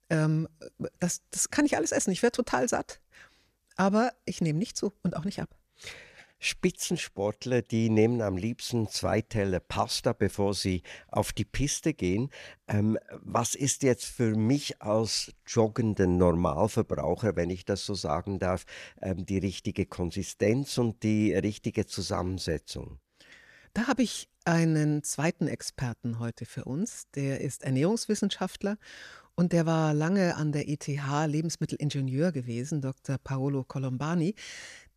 das, das kann ich alles essen, ich wäre total satt. Aber ich nehme nicht zu und auch nicht ab. Spitzensportler, die nehmen am liebsten zwei Teller Pasta, bevor sie auf die Piste gehen. Ähm, was ist jetzt für mich als joggenden Normalverbraucher, wenn ich das so sagen darf, ähm, die richtige Konsistenz und die richtige Zusammensetzung? Da habe ich einen zweiten Experten heute für uns, der ist Ernährungswissenschaftler und der war lange an der ETH Lebensmittelingenieur gewesen, Dr. Paolo Colombani.